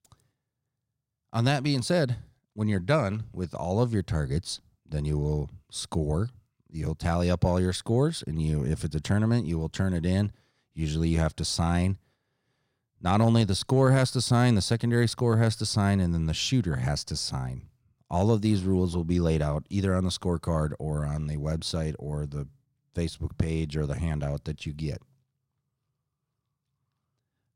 on that being said when you're done with all of your targets then you will score you'll tally up all your scores and you if it's a tournament you will turn it in usually you have to sign not only the score has to sign the secondary score has to sign and then the shooter has to sign all of these rules will be laid out either on the scorecard or on the website or the Facebook page or the handout that you get.